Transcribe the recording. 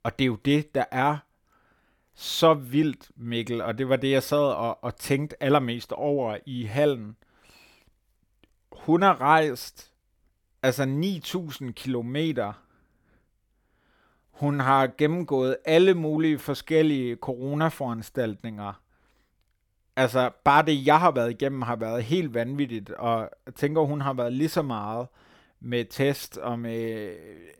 og det er jo det, der er så vildt, Mikkel. Og det var det, jeg sad og, og tænkte allermest over i halen. Hun har rejst altså 9000 kilometer. Hun har gennemgået alle mulige forskellige coronaforanstaltninger. Altså, bare det, jeg har været igennem, har været helt vanvittigt, og jeg tænker, hun har været lige så meget med test og med